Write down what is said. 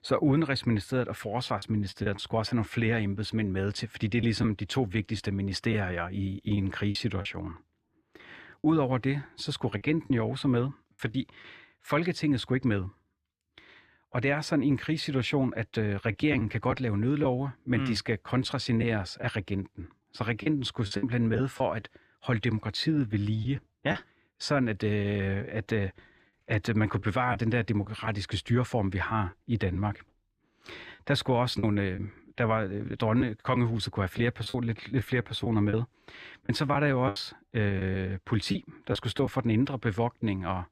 Så udenrigsministeriet og forsvarsministeriet skulle også have nogle flere embedsmænd med til, fordi det er ligesom de to vigtigste ministerier i, i en krisesituation. Udover det, så skulle regenten jo også med, fordi Folketinget skulle ikke med. Og det er sådan i en krisesituation, at øh, regeringen kan godt lave nødlover, men mm. de skal kontrasineres af regenten. Så regenten skulle simpelthen med for at holde demokratiet ved lige. Ja. Sådan at, at, at man kunne bevare den der demokratiske styreform, vi har i Danmark. Der skulle også nogle, der var, kongehuset kunne have lidt flere personer med. Men så var der jo også øh, politi, der skulle stå for den indre bevogtning og